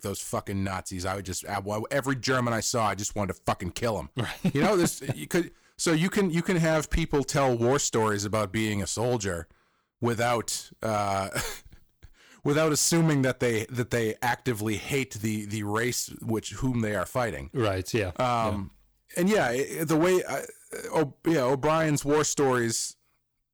those fucking nazis i would just every german i saw i just wanted to fucking kill him right. you know this you could so you can you can have people tell war stories about being a soldier without uh without assuming that they that they actively hate the the race which whom they are fighting right yeah um yeah and yeah the way I, oh, yeah o'brien's war stories